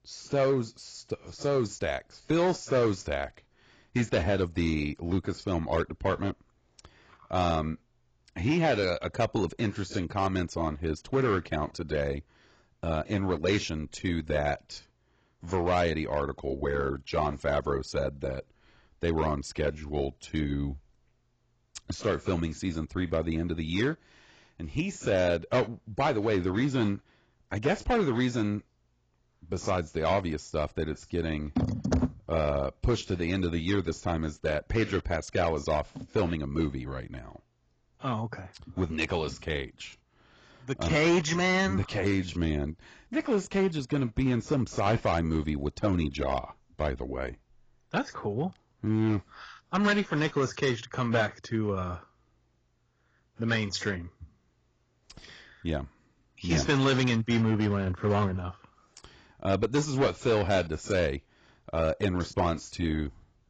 so's so Stow, stacks phil so's stack he's the head of the lucasfilm art department um, he had a, a couple of interesting comments on his twitter account today uh, in relation to that variety article where john favreau said that they were on schedule to start filming season three by the end of the year and he said oh by the way the reason i guess part of the reason Besides the obvious stuff that it's getting uh, pushed to the end of the year this time, is that Pedro Pascal is off filming a movie right now. Oh, okay. With Nicolas Cage. The uh, Cage Man? The Cage Man. Nicolas Cage is going to be in some sci fi movie with Tony Jaw, by the way. That's cool. Yeah. I'm ready for Nicolas Cage to come back to uh, the mainstream. Yeah. He's yeah. been living in B movie land for long enough. Uh, but this is what Phil had to say uh, in response to